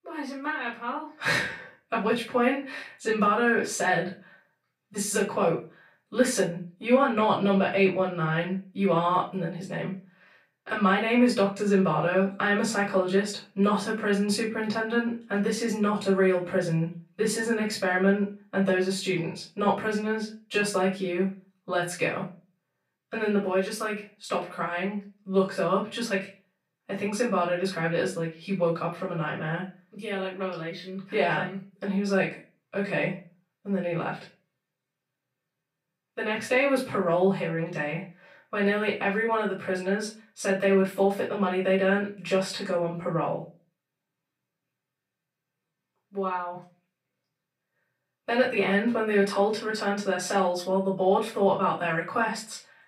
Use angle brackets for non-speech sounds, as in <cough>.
Why does it matter, pal? <laughs> At which point Zimbardo said, This is a quote, listen, you are not number 819, you are, and then his name. And my name is Dr. Zimbardo. I am a psychologist, not a prison superintendent, and this is not a real prison. This is an experiment. And those are students, not prisoners, just like you. Let's go. And then the boy just, like, stopped crying, looked up, just like, I think Zimbardo described it as, like, he woke up from a nightmare. Yeah, like revelation. Kind yeah. Of thing. And he was like, okay. And then he left. The next day was parole hearing day, where nearly every one of the prisoners said they would forfeit the money they'd earned just to go on parole. Wow. Then, at the end, when they were told to return to their cells while the board thought about their requests,